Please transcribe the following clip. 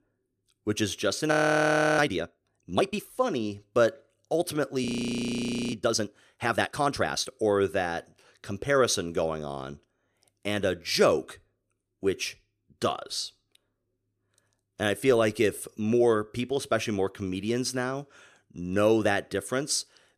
which is just an idea might be funny but ultimately doesn't have that contrast or that comparison going on and a joke which does and i feel like if more people especially more comedians now know that difference